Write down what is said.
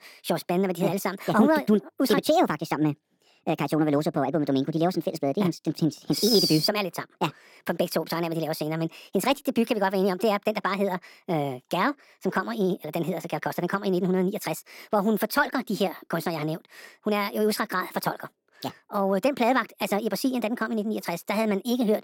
George Band, og hvad de ja. hedder sammen. Ja, hun debuterer jo faktisk sammen med Cartone Velosa på albumet Domingo. De laver sådan en fællesblad, det er hendes enlige debut. Som er lidt sammen på begge to, så er, hvad de laver senere, men hendes rigtige debut kan vi godt være enige om, det er den, der bare hedder øh, Gerl, som kommer i, eller den hedder så Gerl Koster, den kommer i 1969, hvor hun fortolker de her kunstnere, jeg har nævnt. Hun er jo i udstræk grad fortolker. Ja. Og den pladevagt, altså i Brasilien, da den kom i 1969, der havde man ikke hørt